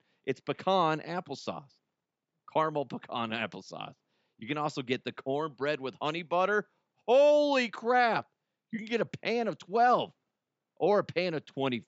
It's pecan, applesauce, caramel, pecan, applesauce. You can also get the cornbread with honey butter. Holy crap! You can get a pan of 12 or a pan of